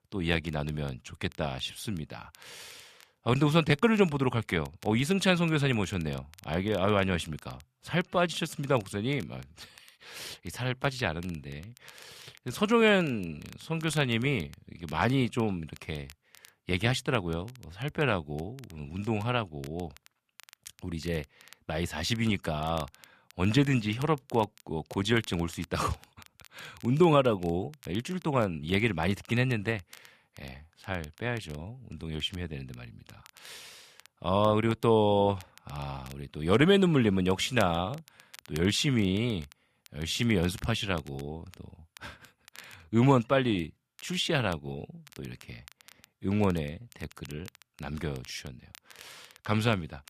또 이야기 나누면 좋겠다 싶습니다. 어, 근데 우선 댓글을 좀 보도록 할게요. 어, 이승찬 선교사님 오셨네요. 알게, 아, 아유, 안녕하십니까. 살 빠지셨습니다, 목사님. 살 빠지지 않았는데. 서종현 선교사님이 많이 좀 이렇게 얘기하시더라고요. 살 빼라고, 운동하라고. 우리 이제 나이 40이니까 언제든지 혈압과 고지혈증 올수 있다고. 운동하라고. 일주일 동안 얘기를 많이 듣긴 했는데, 예, 네, 살 빼야죠. 운동 열심히 해야 되는데 말입니다. 어, 아, 그리고 또, 아, 우리 또 여름에 눈물님은 역시나 또 열심히, 열심히 연습하시라고. 또, 음원 빨리 출시하라고. 또 이렇게. 응원의 댓글을 남겨주셨네요. 감사합니다.